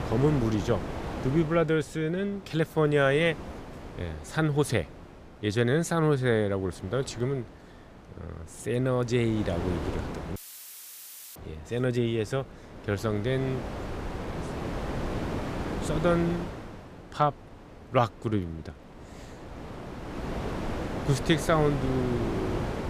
검은 물이죠 두비 브라더스는 캘리포니아의 예, 산호세. 예전에는 산호세라고 그랬습니다. 지금은 어, 세너제이라고 얘기를 하더군요. 예, 세너제이에서 결성된 예, 음, 서던팝락 그룹입니다. 어쿠스틱